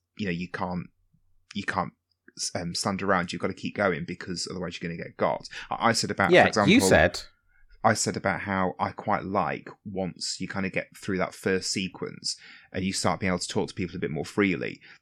you know, you can't, you can't um stand around. You've got to keep going because otherwise, you're going to get got. I, I said about, yeah, for example- you said. I said about how I quite like once you kind of get through that first sequence and you start being able to talk to people a bit more freely,